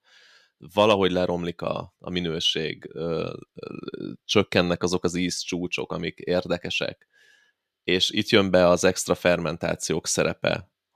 Valahogy leromlik a minőség, ö, ö, ö, csökkennek azok az íz csúcsok, amik érdekesek. És itt jön be az extra fermentációk szerepe,